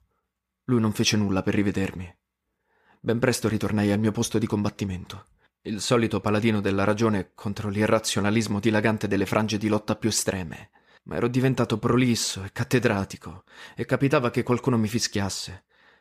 Lui non fece nulla per rivedermi. Ben presto ritornai al mio posto di combattimento, il solito paladino della ragione contro l'irrazionalismo dilagante delle frange di lotta più estreme. Ma ero diventato prolisso e cattedratico e capitava che qualcuno mi fischiasse,